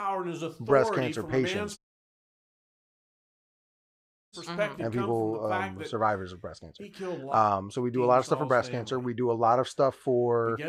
breast cancer patients mm-hmm. and people um survivors of breast cancer um so we do a lot of stuff for breast cancer we do a lot of stuff for